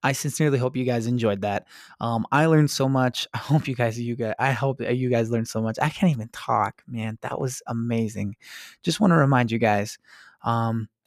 i sincerely hope you guys enjoyed that um i learned so much i hope you guys you guys i hope you guys learned so much i can't even talk man that was amazing just want to remind you guys um